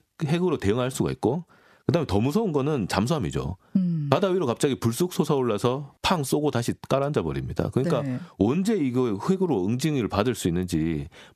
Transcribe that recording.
핵으로 대응할 수가 있고, 그 다음에 더 무서운 거는 잠수함이죠. 음. 바다 위로 갑자기 불쑥 솟아올라서팡 쏘고 다시 깔아 앉아 버립니다. 그러니까 언제 이거 핵으로 응징을 받을 수 있는지